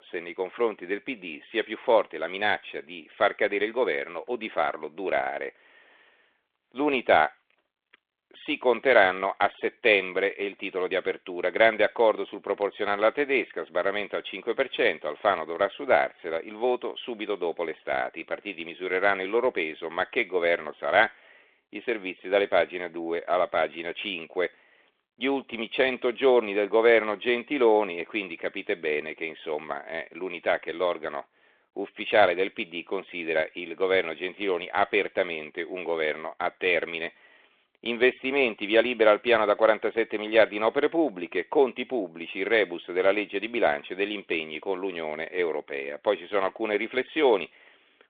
se nei confronti del PD sia più forte la minaccia di far cadere il governo o di farlo durare. L'unità si conteranno a settembre e il titolo di apertura. Grande accordo sul proporzionale alla tedesca, sbarramento al 5%, Alfano dovrà sudarsela, il voto subito dopo l'estate. I partiti misureranno il loro peso, ma che governo sarà? I servizi dalle pagine 2 alla pagina 5. Gli ultimi 100 giorni del governo Gentiloni, e quindi capite bene che insomma, è l'unità, che l'organo ufficiale del PD, considera il governo Gentiloni apertamente un governo a termine. Investimenti via libera al piano da 47 miliardi in opere pubbliche, conti pubblici, rebus della legge di bilancio e degli impegni con l'Unione Europea. Poi ci sono alcune riflessioni.